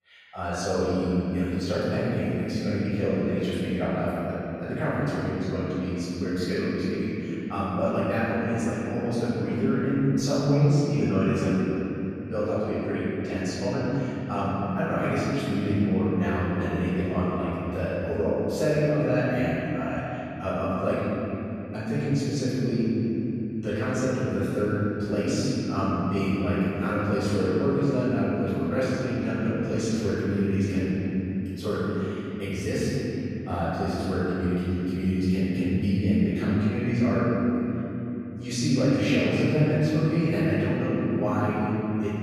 uh, so he you know he starts panicking he thinks he's going to be killed and then he's just being dropped off at the at the conference where he was going to be where he was scheduled to be speaking um, but like that moment is like almost a breather in some ways even though it is like a, built up to be a pretty tense moment um i don't know i guess i'm just musing more now than anything on like the overall setting of that and uh of like i'm thinking specifically the concept of the third place um being like not a place where work is done not a place where rest is being done but places where communities can sort of exist uh places where communi- communities can can be and become communities are you see like the shells of them in this movie and i don't know why it